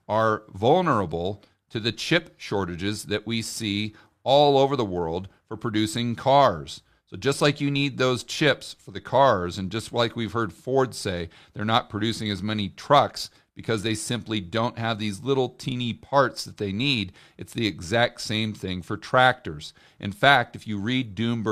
are vulnerable to the chip shortages that we see all over the world for producing cars. So, just like you need those chips for the cars, and just like we've heard Ford say, they're not producing as many trucks because they simply don't have these little teeny parts that they need. It's the exact same thing for tractors. In fact, if you read